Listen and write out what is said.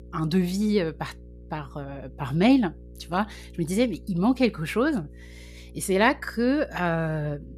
un devis euh, par, par, euh, par mail tu vois je me disais mais il manque quelque chose et c'est là que euh,